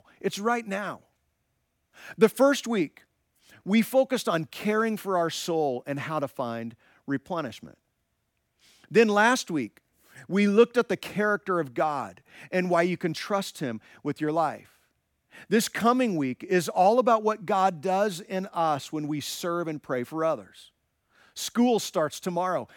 It's right now. The first week, we focused on caring for our soul and how to find replenishment. Then last week, we looked at the character of God and why you can trust Him with your life. This coming week is all about what God does in us when we serve and pray for others. School starts tomorrow.